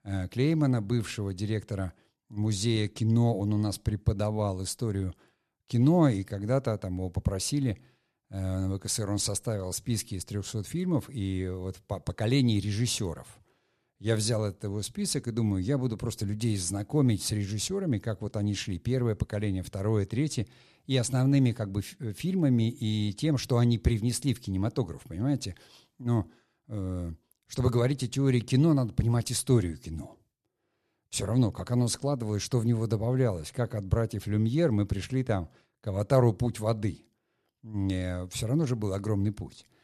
Клеймана, бывшего директора музея кино. Он у нас преподавал историю кино, и когда-то там его попросили на ВКСР, он составил списки из 300 фильмов, и вот поколений режиссеров. Я взял этого список и думаю, я буду просто людей знакомить с режиссерами, как вот они шли первое поколение, второе, третье, и основными как бы ф- фильмами, и тем, что они привнесли в кинематограф, понимаете? Но э, чтобы да. говорить о теории кино, надо понимать историю кино. Все равно, как оно складывалось, что в него добавлялось, как от братьев Люмьер мы пришли там к аватару «Путь воды». И, э, все равно же был огромный